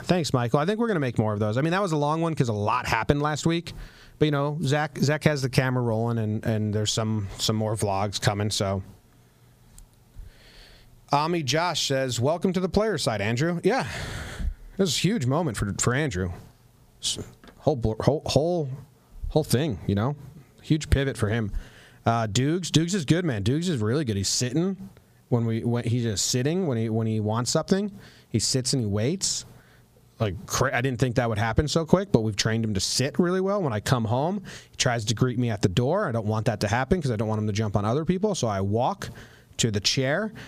Thanks, Michael. I think we're gonna make more of those. I mean, that was a long one because a lot happened last week. But you know, Zach Zach has the camera rolling, and and there's some some more vlogs coming. So, Ami Josh says, "Welcome to the player side, Andrew." Yeah, this is huge moment for for Andrew. Whole, whole whole whole thing, you know, huge pivot for him. Uh Dukes Dukes is good, man. Dukes is really good. He's sitting. When, we, when he's just sitting when he when he wants something he sits and he waits like I didn't think that would happen so quick but we've trained him to sit really well when I come home he tries to greet me at the door I don't want that to happen because I don't want him to jump on other people so I walk to the chair